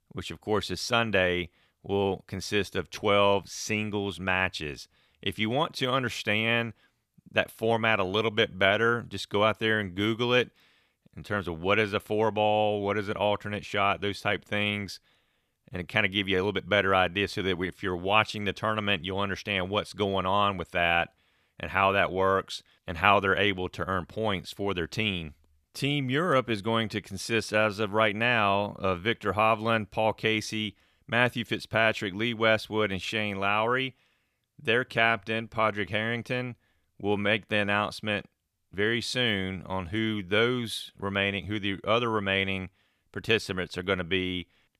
which of course is sunday will consist of 12 singles matches. If you want to understand that format a little bit better, just go out there and Google it in terms of what is a four ball, what is an alternate shot, those type things and it kind of give you a little bit better idea so that if you're watching the tournament, you'll understand what's going on with that and how that works and how they're able to earn points for their team. Team Europe is going to consist as of right now of Victor Hovland, Paul Casey, Matthew Fitzpatrick, Lee Westwood, and Shane Lowry, their captain, Padraig Harrington, will make the announcement very soon on who those remaining, who the other remaining participants are gonna be.